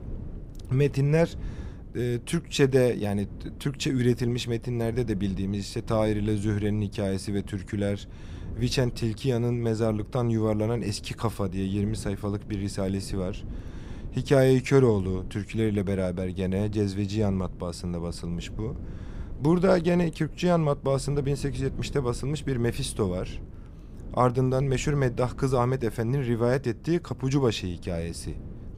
metinler Türkçe'de yani Türkçe üretilmiş metinlerde de bildiğimiz işte Tahir ile Zühre'nin hikayesi ve türküler. Viçen Tilkiyan'ın mezarlıktan yuvarlanan eski kafa diye 20 sayfalık bir risalesi var. Hikayeyi Köroğlu türküler ile beraber gene Cezveciyan matbaasında basılmış bu. Burada gene Yan matbaasında 1870'te basılmış bir mefisto var. Ardından meşhur meddah kız Ahmet Efendi'nin rivayet ettiği Kapucubaşı hikayesi.